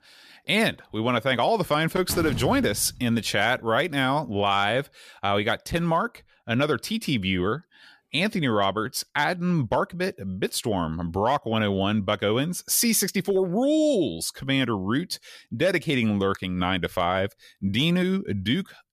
And we want to thank all the fine folks that have joined us in the chat right now, live. Uh, we got Tin Mark, another TT viewer, Anthony Roberts, Adam Barkbit, Bitstorm, Brock 101, Buck Owens, C64 Rules, Commander Root, Dedicating Lurking 9 to 5, Dinu